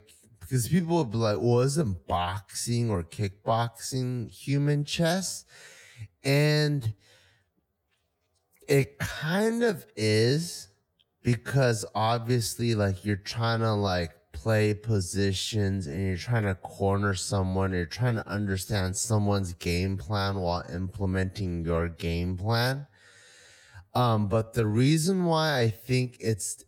because people would be like, well, isn't boxing or kickboxing human chess? And it kind of is because obviously like you're trying to like play positions and you're trying to corner someone, you're trying to understand someone's game plan while implementing your game plan. Um, but the reason why I think it's